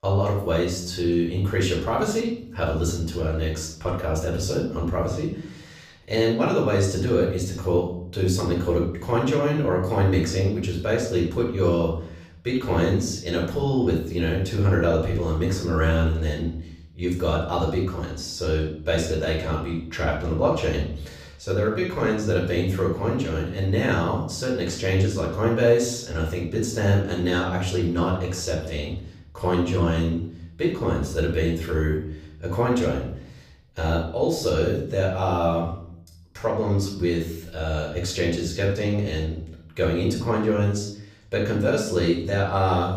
a lot of ways to increase your privacy. Have a listen to our next podcast episode on privacy. And one of the ways to do it is to call, do something called a coin join or a coin mixing, which is basically put your bitcoins in a pool with you know two hundred other people and mix them around, and then you've got other bitcoins. So basically, they can't be tracked on the blockchain. So there are bitcoins that have been through a coin join, and now certain exchanges like Coinbase and I think Bitstamp are now actually not accepting coin join bitcoins that have been through a coin join. Uh, also, there are Problems with uh, exchanges accepting and going into coin joins. But conversely, there are